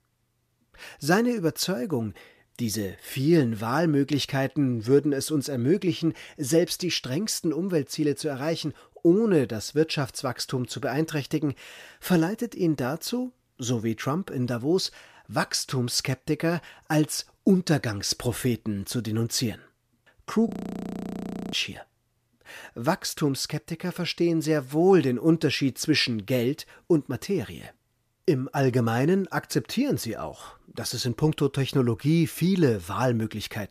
Seine Überzeugung, diese vielen Wahlmöglichkeiten würden es uns ermöglichen, selbst die strengsten Umweltziele zu erreichen, ohne das Wirtschaftswachstum zu beeinträchtigen, verleitet ihn dazu, so wie Trump in Davos, Wachstumsskeptiker als Untergangspropheten zu denunzieren. Krugman falsch hier. Wachstumsskeptiker verstehen sehr wohl den Unterschied zwischen Geld und Materie. Im Allgemeinen akzeptieren Sie auch, dass es in puncto Technologie viele